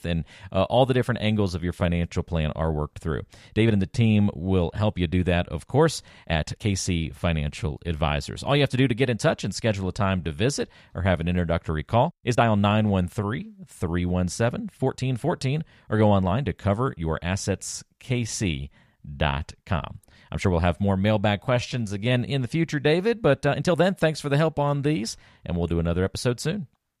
and uh, all the different angles of your financial plan are worked through. David and the team will help you do that, of course, at KC Financial Advisors. All you have to do to get in touch and schedule a time to visit or have an introductory call is dial 913 317 1414 or go online to cover your assets KC. Dot com. I'm sure we'll have more mailbag questions again in the future, David. But uh, until then, thanks for the help on these, and we'll do another episode soon.